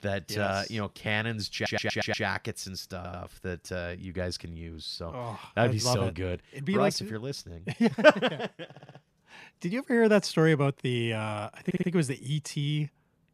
that, yes. uh, you know, cannons, jackets, and stuff that uh, you guys can use. So oh, that'd I'd be so it. good. It'd be nice if you're listening. yeah. Did you ever hear that story about the, uh, I think it was the ET